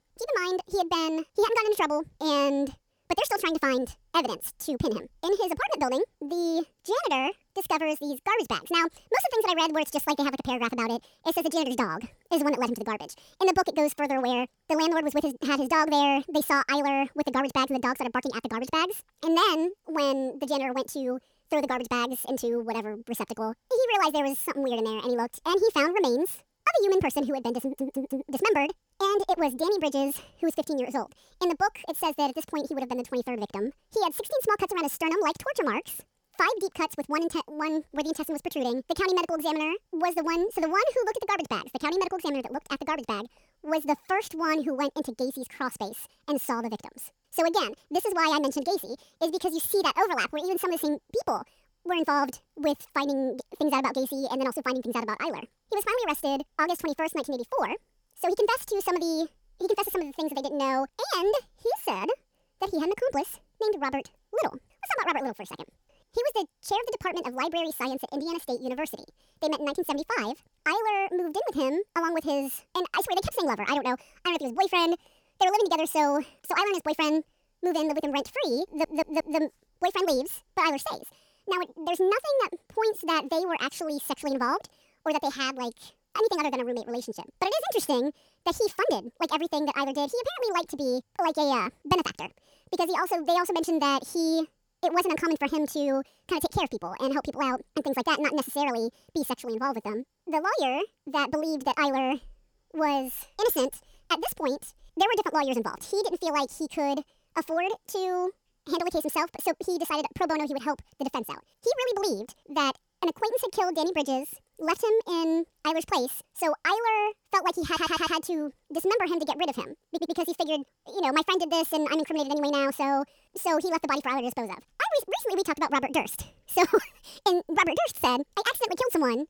keep in mind he had been he hadn't gotten into trouble and but they're still trying to find evidence to pin him in his apartment building the janitor discovers these garbage bags now most of the things that i read where it's just like they have like a paragraph about it it says the janitor's dog is the one that led him to the garbage in the book it goes further where the landlord was with his had his dog there they saw eiler with the garbage bags and the dog started barking at the garbage bags and then when the janitor went to throw the garbage bags into whatever receptacle he realized there was something weird in there and he looked and he found remains of a human person who had been dis- dismembered and it was Danny Bridges who was 15 years old in the book it says that at this point he would have been the 23rd victim he had 16 small cuts around his sternum like torture marks five deep cuts with one inte- one where the intestine was protruding the county medical examiner was the one so the one who looked at the garbage bags the county medical examiner that looked at the garbage bag was the first one who went into Gacy's crawlspace. space and saw the victims. So again, this is why I mentioned Gacy, is because you see that overlap where even some of the same people were involved with finding things out about Gacy and then also finding things out about Eiler. He was finally arrested August 21st, 1984. So he confessed to some of the he confessed to some of the things that they didn't know. And he said that he had an accomplice named Robert Little. Let's talk about Robert Little for a second. He was the chair of the department of library science at Indiana State University. They met in 1975. Eiler moved in with him along with his, and I swear they kept saying lover. I don't know. I don't know if he was boyfriend. They were living together. So, so Eiler and his boyfriend move in, live with him, rent free. The boyfriend leaves, but Eiler stays. Now, it, there's nothing that points that they were actually sexually involved, or that they had like anything other than a roommate relationship but it is interesting that he funded like everything that eiler did he apparently liked to be like a uh, benefactor because he also they also mentioned that he it wasn't uncommon for him to kind of take care of people and help people out and things like that and not necessarily be sexually involved with them the lawyer that believed that eiler was innocent at this point there were different lawyers involved. He didn't feel like he could afford to handle the case himself. So he decided pro bono he would help the defense out. He really believed that an acquaintance had killed Danny Bridges, left him in Eiler's place. So Eiler felt like he had to dismember him to get rid of him because he figured, you know, my friend did this and I'm incriminated anyway now. So so he left the body for Eiler to dispose of i re- recently we talked about robert durst so and robert durst said i accidentally killed someone